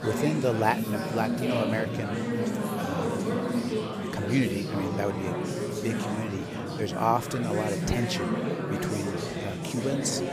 within the Latin Latino American um, community, I mean that would be a big community. There's often a lot of tension between uh, Cubans